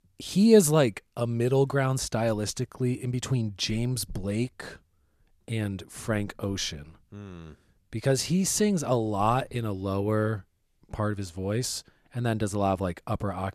he is like a middle ground stylistically in between James Blake and Frank Ocean mm. because he sings a lot in a lower part of his voice and then does a lot of like upper